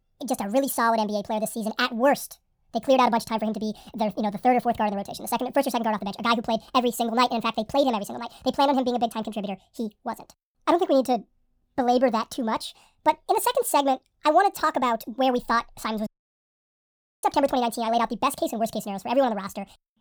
just a really solid NBA player this season. At worst, they cleared out a bunch of time for him to be their, you know, the third or fourth guard in the rotation, the second first or second guard off the bench, a guy who played every single night. And in fact, they played him every single night. They planned on him being a big-time contributor. He wasn't. I don't think we need to belabor that too much. But in the second segment, I want to talk about where we thought. Simons was September 2019 I laid out the best case and worst case scenarios for everyone on the roster